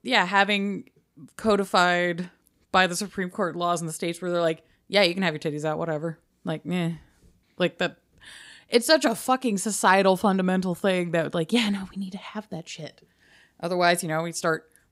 yeah, having codified by the Supreme Court laws in the states where they're like, Yeah, you can have your titties out, whatever like meh. like the it's such a fucking societal fundamental thing that like yeah no we need to have that shit otherwise you know we start